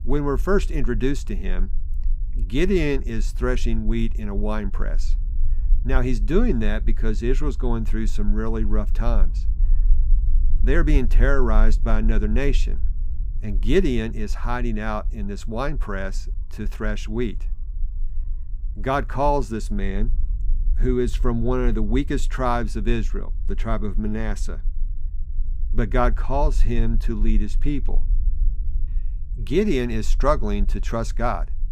When we're first introduced to him, Gideon is threshing wheat in a wine press. Now, he's doing that because Israel's going through some really rough times, they're being terrorized by another nation and gideon is hiding out in this wine press to thresh wheat god calls this man who is from one of the weakest tribes of israel the tribe of manasseh but god calls him to lead his people. gideon is struggling to trust god